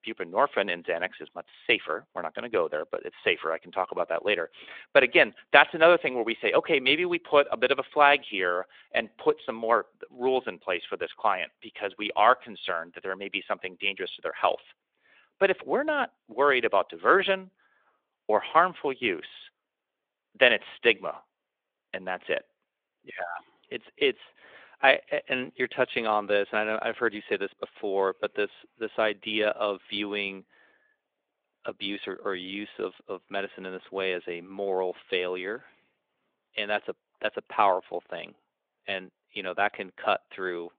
buprenorphine and xanax is much safer we're not going to go there but it's safer i can talk about that later but again that's another thing where we say okay maybe we put a bit of a flag here and put some more rules in place for this client because we are concerned that there may be something dangerous to their health but if we're not worried about diversion or harmful use then it's stigma and that's it it's it's i and you're touching on this and I know i've heard you say this before but this, this idea of viewing abuse or, or use of, of medicine in this way as a moral failure and that's a that's a powerful thing and you know that can cut through